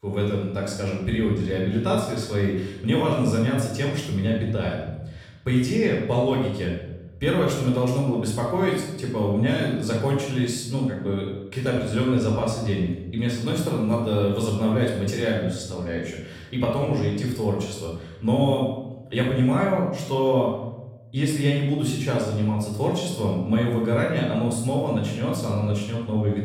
в этом, так скажем, периоде реабилитации своей, мне важно заняться тем, что меня питает. По идее, по логике, первое, что меня должно было беспокоить, типа, у меня закончились, ну, как бы, какие-то определенные запасы денег. И мне, с одной стороны, надо возобновлять материальную составляющую, и потом уже идти в творчество. Но я понимаю, что если я не буду сейчас заниматься творчеством, мое выгорание, оно снова начнется, оно начнет новый